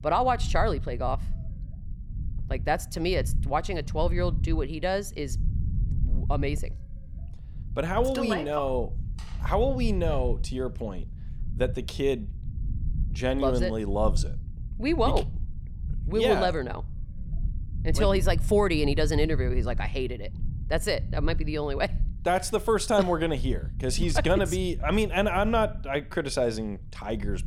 but i'll watch charlie play golf like that's to me it's watching a 12 year old do what he does is amazing but how will we know how will we know to your point that the kid genuinely loves it. loves it we won't we yeah. will never know until Wait, he's like 40 and he does an interview he's like i hated it that's it that might be the only way that's the first time we're gonna hear because he's right. gonna be i mean and i'm not I'm criticizing tiger's